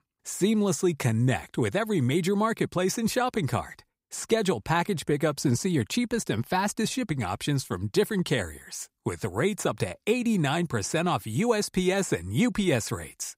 seamlessly connect with every major marketplace and shopping cart. Schedule package pickups and see your cheapest and fastest shipping options from different carriers. With rates up to 89% off USPS and UPS rates.